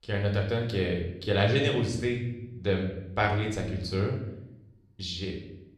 qu'il y a un autochtone qui a, qui a la générosité de me parler de sa culture, j'ai,